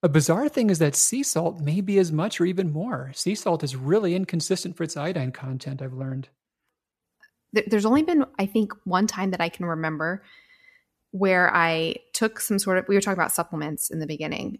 A bizarre thing is that sea salt may be as much or even more. Sea salt is really inconsistent for its iodine content, I've learned. There's only been, I think, one time that I can remember where I took some sort of, we were talking about supplements in the beginning,